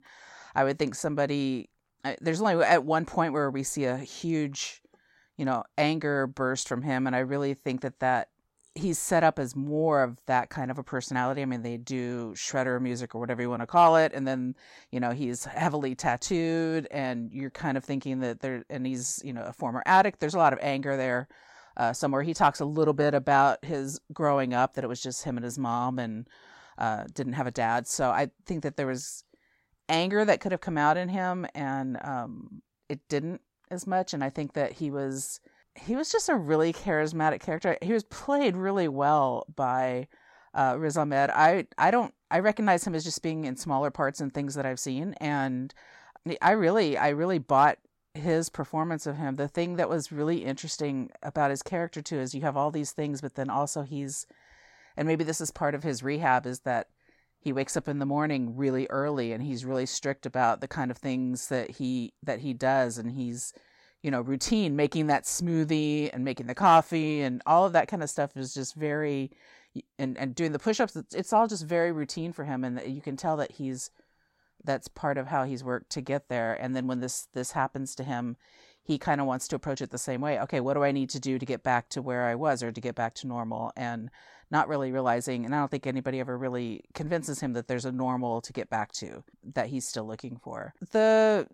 I would think somebody. There's only at one point where we see a huge, you know, anger burst from him, and I really think that that. He's set up as more of that kind of a personality. I mean, they do shredder music or whatever you want to call it. And then, you know, he's heavily tattooed, and you're kind of thinking that there, and he's, you know, a former addict. There's a lot of anger there uh, somewhere. He talks a little bit about his growing up that it was just him and his mom and uh, didn't have a dad. So I think that there was anger that could have come out in him, and um, it didn't as much. And I think that he was. He was just a really charismatic character. He was played really well by uh, Riz Ahmed. I I don't I recognize him as just being in smaller parts and things that I've seen. And I really I really bought his performance of him. The thing that was really interesting about his character too is you have all these things, but then also he's, and maybe this is part of his rehab is that he wakes up in the morning really early and he's really strict about the kind of things that he that he does and he's you know routine making that smoothie and making the coffee and all of that kind of stuff is just very and, and doing the push-ups it's all just very routine for him and you can tell that he's that's part of how he's worked to get there and then when this this happens to him he kind of wants to approach it the same way okay what do i need to do to get back to where i was or to get back to normal and not really realizing and i don't think anybody ever really convinces him that there's a normal to get back to that he's still looking for the